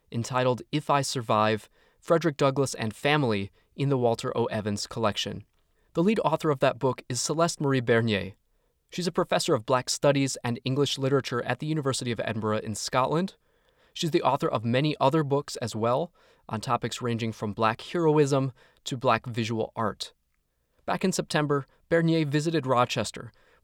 entitled If I Survive Frederick Douglass and Family in the Walter O. Evans Collection. The lead author of that book is Celeste Marie Bernier. She's a professor of black studies and English literature at the University of Edinburgh in Scotland. She's the author of many other books as well on topics ranging from black heroism to black visual art. Back in September, Bernier visited Rochester,